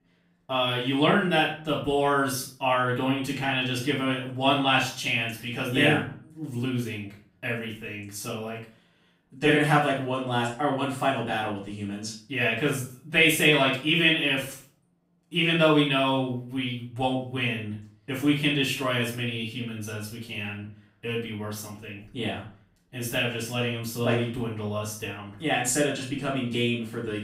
Uh, you learn that the boars are going to kind of just give it one last chance because they're yeah. losing everything. So, like they're gonna have like one last or one final battle with the humans yeah because they say like even if even though we know we won't win if we can destroy as many humans as we can it would be worth something yeah instead of just letting them slowly like, dwindle us down yeah instead of just becoming game for the